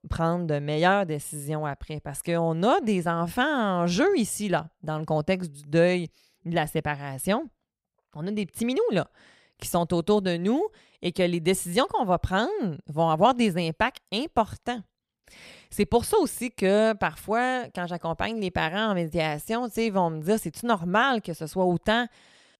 prendre de meilleures décisions après. Parce qu'on a des enfants en jeu ici, là, dans le contexte du deuil, de la séparation. On a des petits minous là, qui sont autour de nous et que les décisions qu'on va prendre vont avoir des impacts importants. C'est pour ça aussi que parfois, quand j'accompagne les parents en médiation, ils vont me dire C'est-tu normal que ce soit autant.